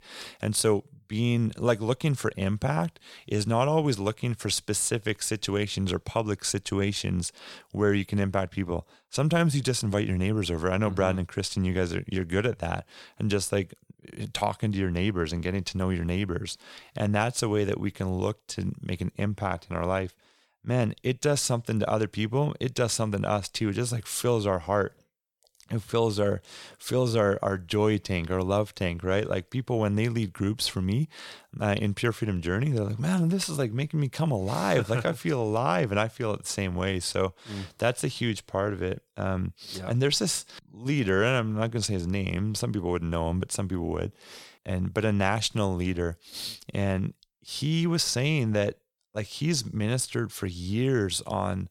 And so being like looking for impact is not always looking for specific situations or public situations where you can impact people. Sometimes you just invite your neighbors over. I know Brad and Kristen, you guys are, you're good at that. And just like talking to your neighbors and getting to know your neighbors. And that's a way that we can look to make an impact in our life, man. It does something to other people. It does something to us too. It just like fills our heart. It fills our fills our, our joy tank, our love tank, right? Like people when they lead groups for me, uh, in Pure Freedom Journey, they're like, "Man, this is like making me come alive. Like I feel alive," and I feel it the same way. So, mm. that's a huge part of it. Um, yeah. And there's this leader, and I'm not gonna say his name. Some people wouldn't know him, but some people would. And but a national leader, and he was saying that like he's ministered for years on